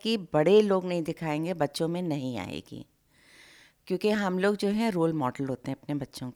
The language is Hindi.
कि बड़े लोग नहीं दिखाएंगे बच्चों में नहीं आएगी क्योंकि हम लोग जो है रोल मॉडल होते हैं अपने बच्चों